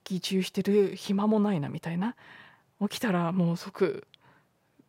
喜一憂してる暇もないなみたいな起きたらもう即